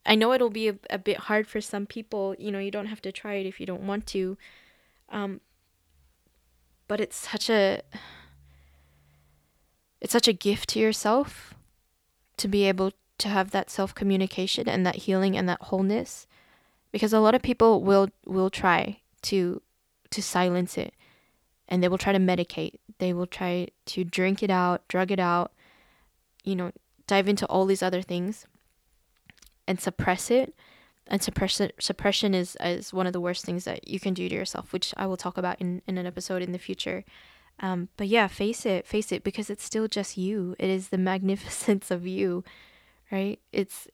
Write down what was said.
i know it'll be a, a bit hard for some people you know you don't have to try it if you don't want to um, but it's such a it's such a gift to yourself to be able to have that self-communication and that healing and that wholeness because a lot of people will will try to to silence it and they will try to medicate they will try to drink it out drug it out you know dive into all these other things and suppress it and suppress it, suppression is, is one of the worst things that you can do to yourself which i will talk about in, in an episode in the future um, but yeah face it face it because it's still just you it is the magnificence of you right it's